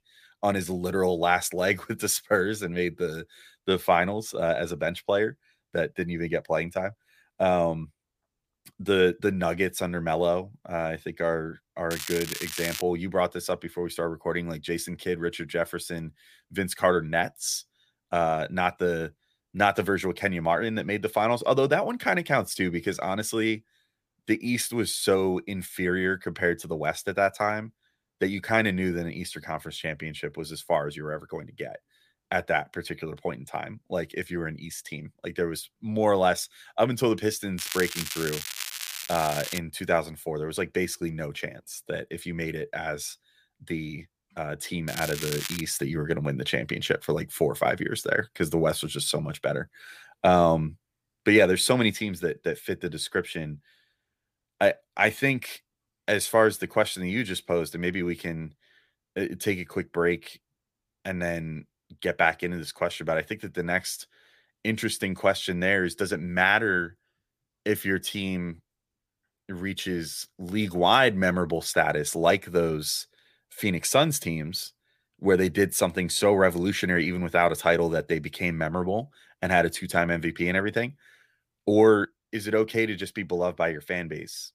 on his literal last leg with the Spurs and made the, the finals uh, as a bench player that didn't even get playing time. Um, the, the nuggets under Mello, uh, I think are, are a good example. You brought this up before we started recording like Jason Kidd, Richard Jefferson, Vince Carter nets, uh, not the, not the virtual Kenya Martin that made the finals. Although that one kind of counts too, because honestly, the East was so inferior compared to the West at that time that you kind of knew that an Easter Conference Championship was as far as you were ever going to get at that particular point in time. Like if you were an East team, like there was more or less up until the Pistons breaking through uh, in 2004, there was like basically no chance that if you made it as the uh, team out of the East that you were going to win the championship for like four or five years there because the West was just so much better. Um, but yeah, there's so many teams that that fit the description. I, I think, as far as the question that you just posed, and maybe we can take a quick break and then get back into this question. But I think that the next interesting question there is Does it matter if your team reaches league wide memorable status like those Phoenix Suns teams, where they did something so revolutionary, even without a title, that they became memorable and had a two time MVP and everything? Or is it okay to just be beloved by your fan base